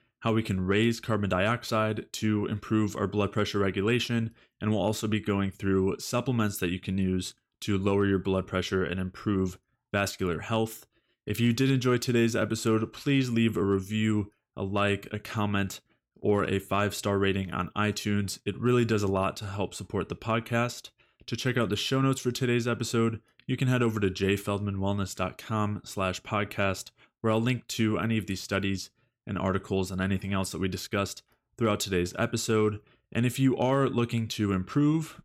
how we can raise carbon dioxide to improve our blood pressure regulation and we'll also be going through supplements that you can use to lower your blood pressure and improve vascular health if you did enjoy today's episode please leave a review a like a comment or a five star rating on iTunes it really does a lot to help support the podcast to check out the show notes for today's episode you can head over to jfeldmanwellness.com/podcast where I'll link to any of these studies and articles and anything else that we discussed throughout today's episode. And if you are looking to improve